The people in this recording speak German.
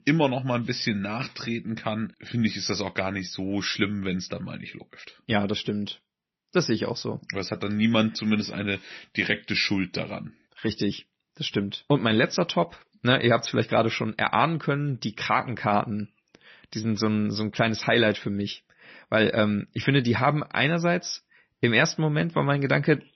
immer noch mal ein bisschen nachtreten kann, finde ich ist das auch gar nicht so schlimm, wenn es dann mal nicht läuft. Ja, das stimmt. Das sehe ich auch so. Aber es hat dann niemand zumindest eine direkte Schuld daran. Richtig, das stimmt. Und mein letzter Top, ne, ihr habt es vielleicht gerade schon erahnen können, die Krakenkarten. Die sind so ein, so ein kleines Highlight für mich. Weil ähm, ich finde, die haben einerseits im ersten Moment, war mein Gedanke,